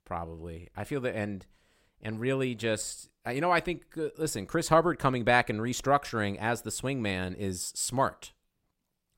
probably i feel that, end and really just you know i think listen chris hubbard coming back and restructuring as the swing man is smart